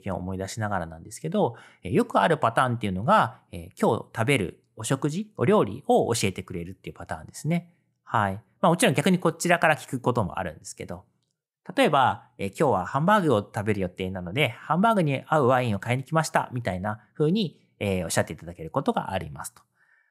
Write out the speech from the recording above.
を思い出しながらなんですけど、よくあるパターンっていうのが、えー、今日食べるお食事、お料理を教えてくれるっていうパターンですね。はい。まあもちろん逆にこちらから聞くこともあるんですけど。例えばえ、今日はハンバーグを食べる予定なので、ハンバーグに合うワインを買いに来ました、みたいな風に、えー、おっしゃっていただけることがありますと